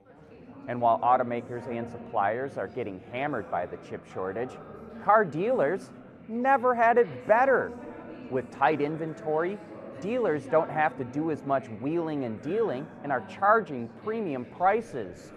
And while automakers and suppliers are getting hammered by the chip shortage, car dealers never had it better. With tight inventory, dealers don't have to do as much wheeling and dealing and are charging premium prices.